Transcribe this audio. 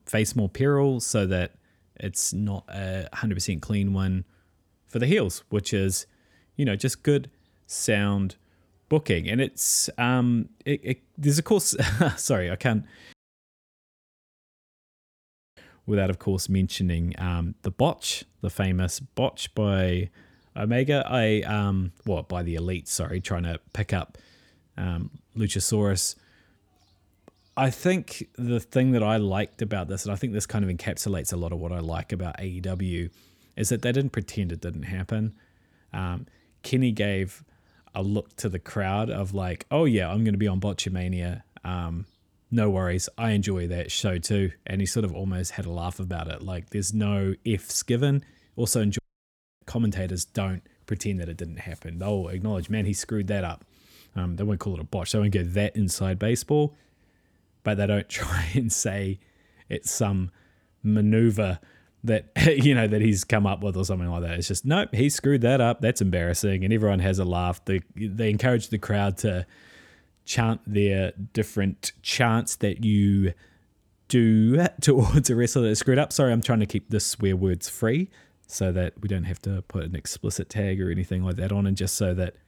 face more peril, so that it's not a hundred percent clean one for the heels, which is, you know, just good sound booking and it's um it, it there's of course sorry i can't without of course mentioning um the botch the famous botch by omega i um what well, by the elite sorry trying to pick up um luchasaurus i think the thing that i liked about this and i think this kind of encapsulates a lot of what i like about AEW is that they didn't pretend it didn't happen um, kenny gave a look to the crowd of like, oh yeah, I'm gonna be on Botchmania. Um, no worries, I enjoy that show too. And he sort of almost had a laugh about it. Like, there's no ifs given. Also enjoyed commentators don't pretend that it didn't happen. They'll acknowledge, man, he screwed that up. Um, they won't call it a botch. They won't go that inside baseball, but they don't try and say it's some maneuver. That you know that he's come up with or something like that. It's just nope. He screwed that up. That's embarrassing, and everyone has a laugh. They they encourage the crowd to chant their different chants that you do towards a wrestler that's screwed up. Sorry, I'm trying to keep the swear words free so that we don't have to put an explicit tag or anything like that on, and just so that